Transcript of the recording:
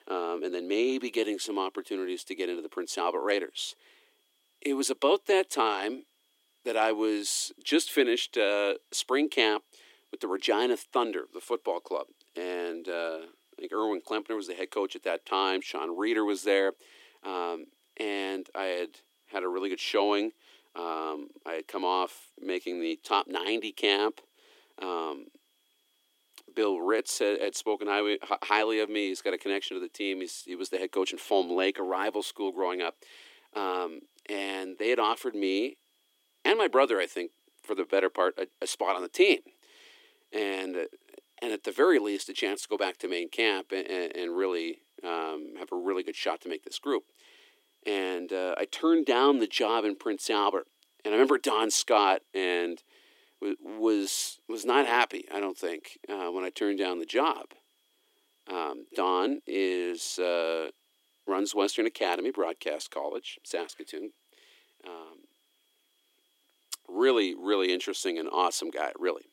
Um, and then maybe getting some opportunities to get into the Prince Albert Raiders. It was about that time that I was just finished, uh, spring camp with the Regina Thunder, the football club. And, uh, erwin klempner was the head coach at that time sean reeder was there um, and i had had a really good showing um, i had come off making the top 90 camp um, bill ritz had, had spoken highly, highly of me he's got a connection to the team he's, he was the head coach in foam lake a rival school growing up um, and they had offered me and my brother i think for the better part a, a spot on the team and uh, and at the very least a chance to go back to main camp and, and really um, have a really good shot to make this group and uh, i turned down the job in prince albert and i remember don scott and w- was, was not happy i don't think uh, when i turned down the job um, don is uh, runs western academy broadcast college saskatoon um, really really interesting and awesome guy really